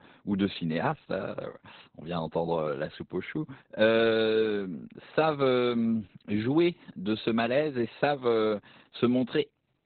ou de cinéastes, euh, on vient d'entendre la soupe aux choux, euh, savent euh, jouer de ce malaise et savent euh, se montrer